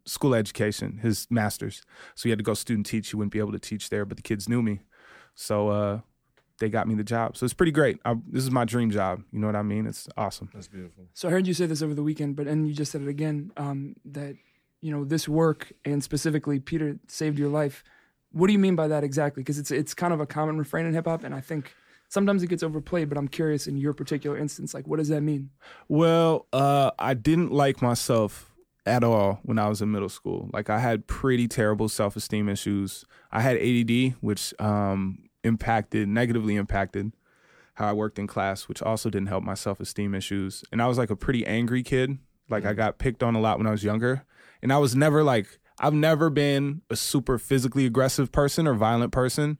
school education his master's so he had to go student teach he wouldn't be able to teach there but the kids knew me so uh, They got me the job, so it's pretty great. This is my dream job. You know what I mean? It's awesome. That's beautiful. So I heard you say this over the weekend, but and you just said it again um, that you know this work and specifically Peter saved your life. What do you mean by that exactly? Because it's it's kind of a common refrain in hip hop, and I think sometimes it gets overplayed. But I'm curious in your particular instance, like what does that mean? Well, uh, I didn't like myself at all when I was in middle school. Like I had pretty terrible self esteem issues. I had ADD, which impacted negatively impacted how i worked in class which also didn't help my self esteem issues and i was like a pretty angry kid like mm-hmm. i got picked on a lot when i was younger and i was never like i've never been a super physically aggressive person or violent person